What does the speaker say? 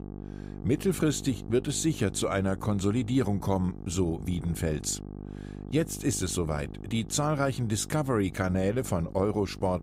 Mittelfristig wird es sicher zu einer Konsolidierung kommen, so Wiedenfels. Jetzt ist es soweit, die zahlreichen Discovery Kanäle von